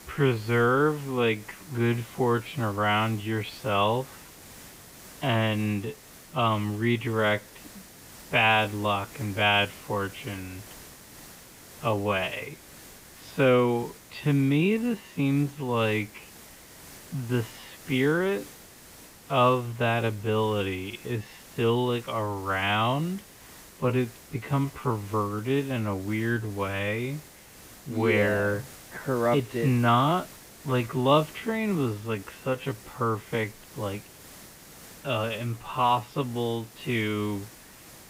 preserve like good fortune around yourself and um, redirect bad luck and bad fortune away. So to me this seems like the spirit of that ability is still like around. But it's become perverted in a weird way, where yeah, it's not like Love Train was like such a perfect, like uh, impossible to